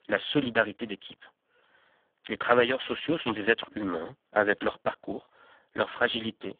la solidarité d'équipe. Les travailleurs sociaux sont des êtres humains, avec leur parcours, leur fragilité,